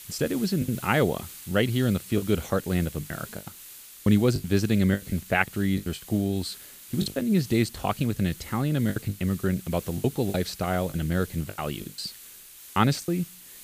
Instead, it was in Iowa, right here in the feel good heartland of America. When he wasn't visiting American factories or schools, he was spending his days talking with an Italian American immigrant about the local lifestyle and American values. Honestly,